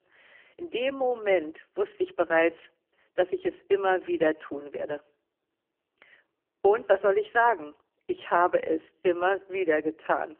in dem Moment wusste ich bereits, dass ich es immer wieder tun werde. Und was soll ich sagen? Ich habe es immer wieder getan.